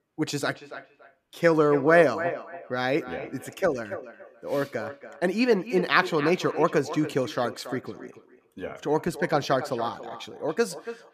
which is a killer whale Right, yeah, it's a killer, the orca, and even in actual nature, orcas do kill sharks frequently. Yeah, After orcas pick on sharks a lot. Actually, orcas,